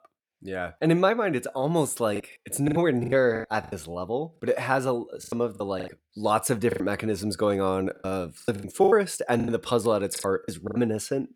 Yeah. And in my mind, it's almost like it's nowhere near at this level, but it has a, some of the like lots of different mechanisms going on of living forest. And then the puzzle at its heart is reminiscent,